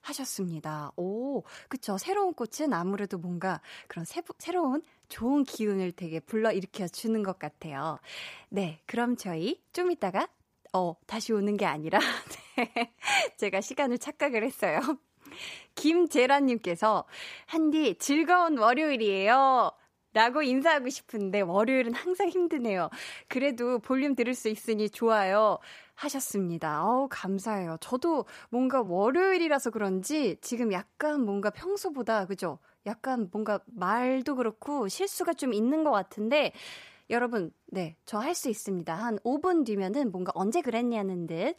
하셨습니다. 오, 그쵸. 새로운 꽃은 아무래도 뭔가 그런 새부, 새로운 좋은 기운을 되게 불러일으켜 주는 것 같아요. 네. 그럼 저희 좀 이따가, 어, 다시 오는 게 아니라 제가 시간을 착각을 했어요. 김재라님께서 한디 즐거운 월요일이에요. 라고 인사하고 싶은데 월요일은 항상 힘드네요. 그래도 볼륨 들을 수 있으니 좋아요. 하셨습니다. 어우, 감사해요. 저도 뭔가 월요일이라서 그런지 지금 약간 뭔가 평소보다, 그죠? 약간 뭔가 말도 그렇고 실수가 좀 있는 것 같은데 여러분, 네. 저할수 있습니다. 한 5분 뒤면은 뭔가 언제 그랬냐는 듯